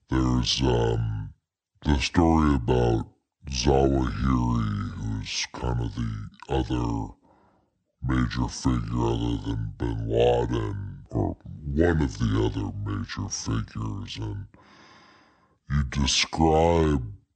There's um the story about Zawahiri, who's kind of the other. Major figure other than bin Laden, or, or one of the other major figures. And you describe